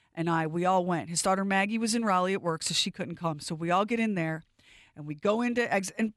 and I—we all went. His daughter Maggie was in Raleigh at work, so she couldn't come. So we all get in there, and we go into exit. And